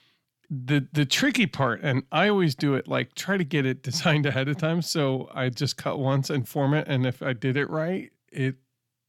the the tricky part and i always do it like try to get it designed ahead of time so i just cut once and form it and if i did it right